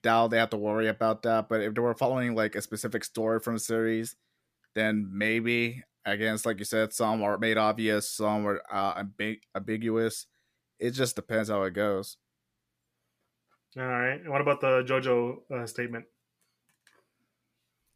doubt they have to worry about that. But if they were following like a specific story from a series, then maybe. Against, like you said, some are made obvious, some are uh, ab- ambiguous. It just depends how it goes. All right. What about the JoJo uh, statement?